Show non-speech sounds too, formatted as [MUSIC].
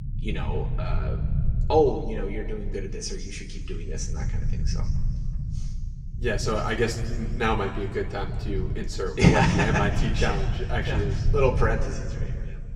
you know uh, oh you know you're doing good at this or you should keep doing this and that kind of thing so yeah so i guess now might be a good time to insert what [LAUGHS] the mit [LAUGHS] challenge actually yeah. is little parentheses right here yeah you know? yeah